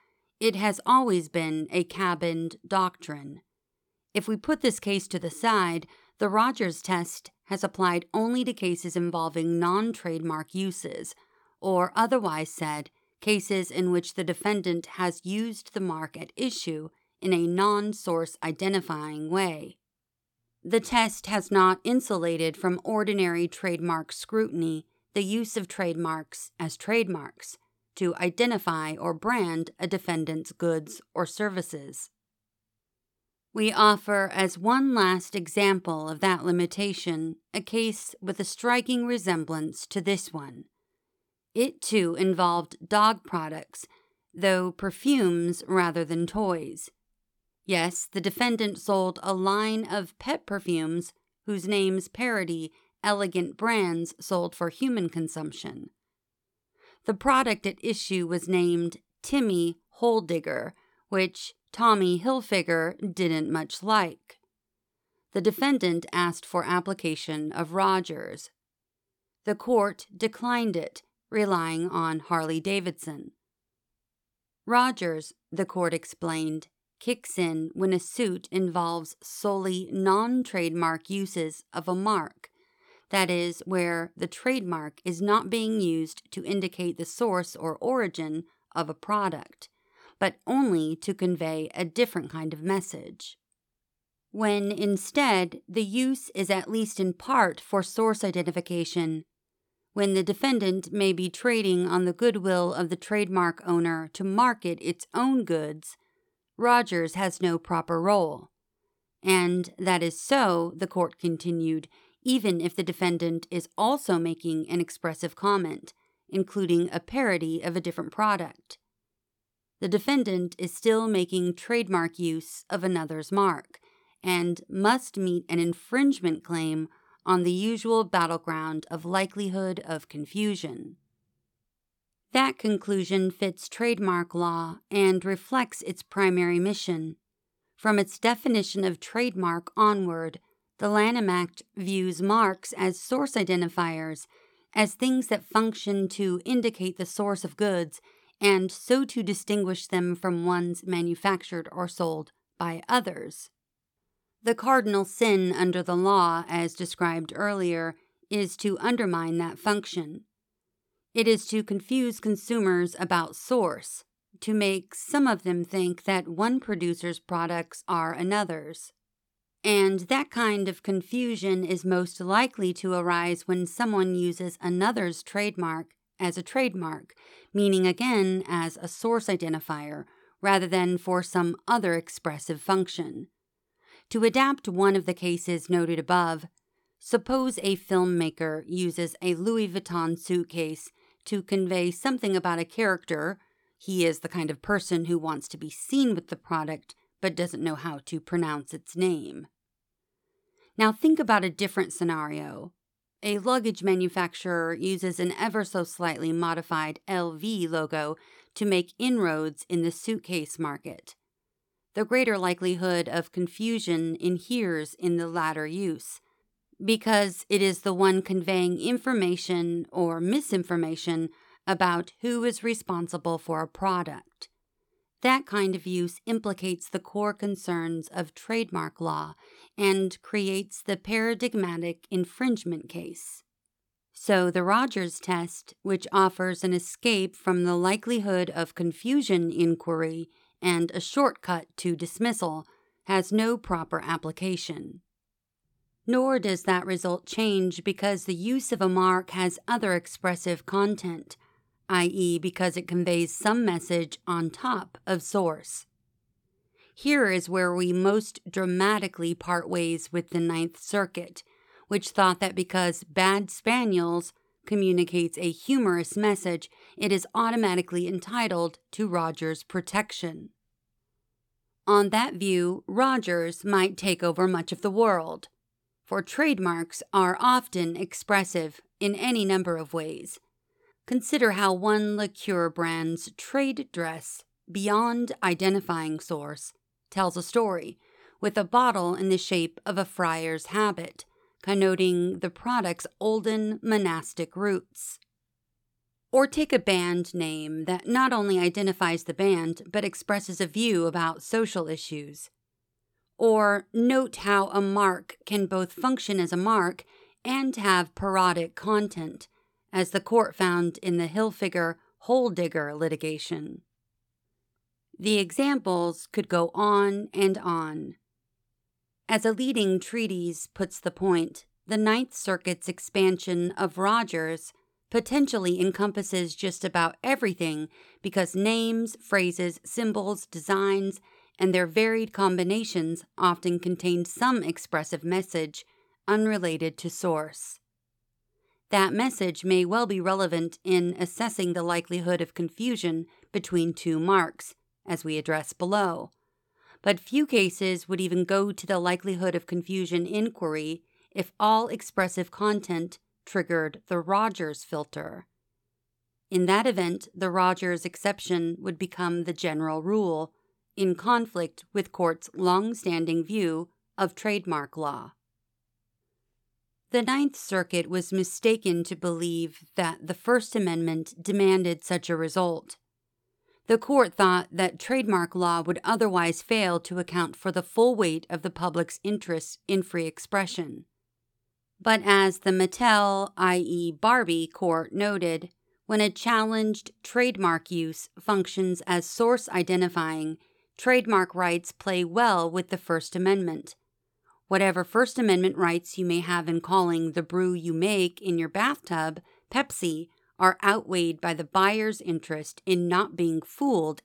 it has always been a cabined doctrine. If we put this case to the side, the Rogers test has applied only to cases involving non trademark uses, or otherwise said, cases in which the defendant has used the mark at issue in a non source identifying way. The test has not insulated from ordinary trademark scrutiny the use of trademarks as trademarks to identify or brand a defendant's goods or services. We offer, as one last example of that limitation, a case with a striking resemblance to this one. It, too, involved dog products, though perfumes rather than toys yes the defendant sold a line of pet perfumes whose names parody elegant brands sold for human consumption the product at issue was named timmy holdigger which tommy hilfiger didn't much like. the defendant asked for application of rogers the court declined it relying on harley davidson rogers the court explained. Kicks in when a suit involves solely non trademark uses of a mark, that is, where the trademark is not being used to indicate the source or origin of a product, but only to convey a different kind of message. When instead the use is at least in part for source identification, when the defendant may be trading on the goodwill of the trademark owner to market its own goods. Rogers has no proper role. And that is so, the court continued, even if the defendant is also making an expressive comment, including a parody of a different product. The defendant is still making trademark use of another's mark and must meet an infringement claim on the usual battleground of likelihood of confusion. That conclusion fits trademark law and reflects its primary mission. From its definition of trademark onward, the Lanham Act views marks as source identifiers, as things that function to indicate the source of goods and so to distinguish them from ones manufactured or sold by others. The cardinal sin under the law, as described earlier, is to undermine that function. It is to confuse consumers about source, to make some of them think that one producer's products are another's. And that kind of confusion is most likely to arise when someone uses another's trademark as a trademark, meaning again as a source identifier, rather than for some other expressive function. To adapt one of the cases noted above, suppose a filmmaker uses a Louis Vuitton suitcase. To convey something about a character, he is the kind of person who wants to be seen with the product but doesn't know how to pronounce its name. Now, think about a different scenario. A luggage manufacturer uses an ever so slightly modified LV logo to make inroads in the suitcase market. The greater likelihood of confusion inheres in the latter use. Because it is the one conveying information or misinformation about who is responsible for a product. That kind of use implicates the core concerns of trademark law and creates the paradigmatic infringement case. So the Rogers test, which offers an escape from the likelihood of confusion inquiry and a shortcut to dismissal, has no proper application. Nor does that result change because the use of a mark has other expressive content, i.e., because it conveys some message on top of source. Here is where we most dramatically part ways with the Ninth Circuit, which thought that because bad spaniels communicates a humorous message, it is automatically entitled to Rogers' protection. On that view, Rogers might take over much of the world. For trademarks are often expressive in any number of ways consider how one liqueur brand's trade dress beyond identifying source tells a story with a bottle in the shape of a friar's habit connoting the product's olden monastic roots or take a band name that not only identifies the band but expresses a view about social issues or, note how a mark can both function as a mark and have parodic content, as the court found in the Hilfiger Holdigger litigation. The examples could go on and on. As a leading treatise puts the point, the Ninth Circuit's expansion of Rogers potentially encompasses just about everything because names, phrases, symbols, designs, and their varied combinations often contain some expressive message unrelated to source that message may well be relevant in assessing the likelihood of confusion between two marks as we address below but few cases would even go to the likelihood of confusion inquiry if all expressive content triggered the rogers filter in that event the rogers exception would become the general rule in conflict with courts' long-standing view of trademark law, the Ninth Circuit was mistaken to believe that the First Amendment demanded such a result. The court thought that trademark law would otherwise fail to account for the full weight of the public's interest in free expression. But as the Mattel, i.e., Barbie court noted, when a challenged trademark use functions as source identifying, Trademark rights play well with the First Amendment. Whatever First Amendment rights you may have in calling the brew you make in your bathtub Pepsi are outweighed by the buyer's interest in not being fooled